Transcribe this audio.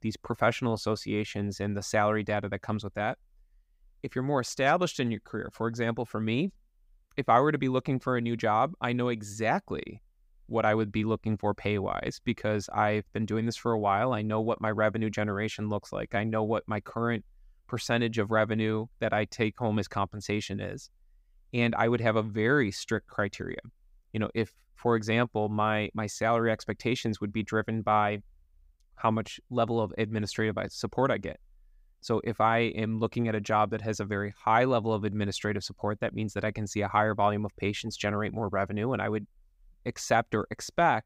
professional associations and the salary data that comes with that if you're more established in your career for example for me if i were to be looking for a new job i know exactly what i would be looking for pay wise because i've been doing this for a while i know what my revenue generation looks like i know what my current percentage of revenue that I take home as compensation is and I would have a very strict criteria. you know if for example, my my salary expectations would be driven by how much level of administrative support I get. So if I am looking at a job that has a very high level of administrative support, that means that I can see a higher volume of patients generate more revenue and I would accept or